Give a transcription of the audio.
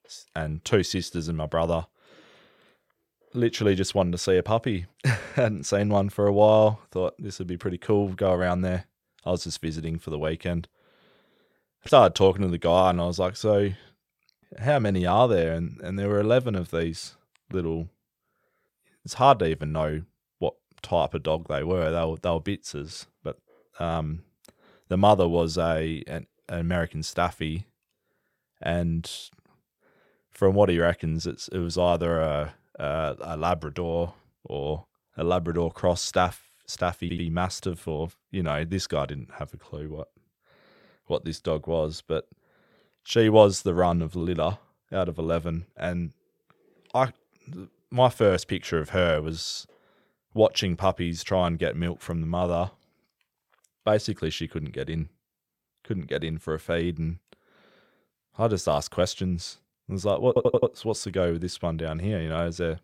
and two sisters and my brother. literally just wanted to see a puppy. hadn't seen one for a while. thought this would be pretty cool go around there. i was just visiting for the weekend. I started talking to the guy and i was like, so how many are there? And and there were 11 of these little. It's hard to even know what type of dog they were. They were they were bitsers, but um, the mother was a an American Staffy, and from what he reckons, it's, it was either a, a, a Labrador or a Labrador cross Staff Staffy Mastiff. Or you know, this guy didn't have a clue what what this dog was, but she was the run of Lilla out of eleven, and I. My first picture of her was watching puppies try and get milk from the mother. Basically, she couldn't get in, couldn't get in for a feed, and I just asked questions. I was like, "What's what's the go with this one down here? You know, is there